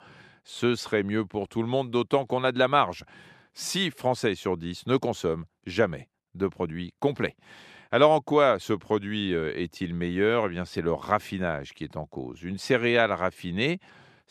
ce serait mieux pour tout le monde, d'autant qu'on a de la marge. 6 Français sur 10 ne consomment jamais de produits complets. Alors en quoi ce produit est-il meilleur eh bien C'est le raffinage qui est en cause. Une céréale raffinée,